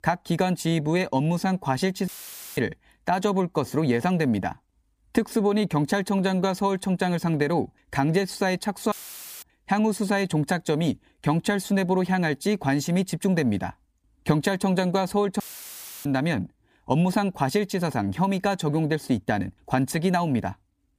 기관 지휘부의 업무상 과실치사상 혐의를 따져볼 것으로 예상됩니다. 특수본이 경찰청장과 서울청장을 상대로 강제 수사에 착수하면서 향후 수사의 종착점이 경찰 수뇌부로 향할지 관심이 집중됩니다. 경찰청장과 서울청장이 입건된다면 업무상 과실치사상 혐의가 적용될 수 있다는 관측이 나옵니다.